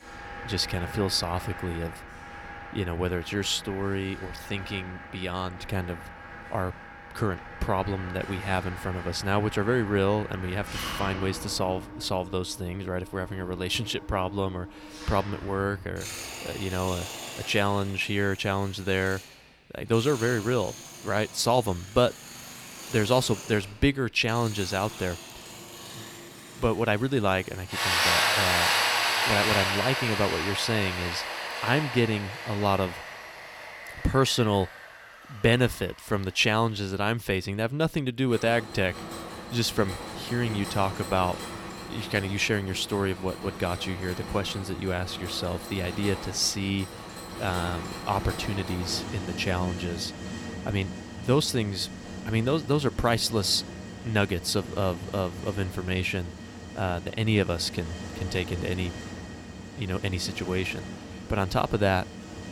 just kind of philosophically of you know whether it's your story or thinking beyond kind of our current problem that we have in front of us now which are very real and we have to find ways to solve solve those things right if we're having a relationship problem or problem at work or uh, you know a, a challenge here a challenge there like, those are very real right solve them but there's also there's bigger challenges out there, but what I really like, and I keep saying, but uh, what I what I'm liking about what you're saying is I'm getting a lot of personal benefit from the challenges that I'm facing. that have nothing to do with ag tech. Just from hearing you talk about you kind of you sharing your story of what what got you here, the questions that you ask yourself, the idea to see um, opportunities in the challenges. I mean, those things. I mean, those those are priceless nuggets of, of, of, of information uh, that any of us can, can take into any, you know, any situation. But on top of that,